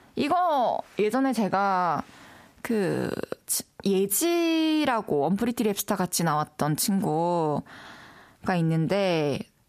이거 예전에 제가 그~ 예지라고 원프리티 랩스타 같이 나왔던 친구가 있는데